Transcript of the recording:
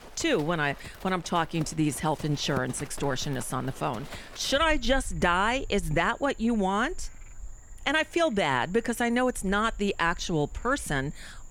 too when I when I'm talking to these health insurance extortionists on the phone. Should I just die? Is that what you want? And I feel bad because I know it's not the actual person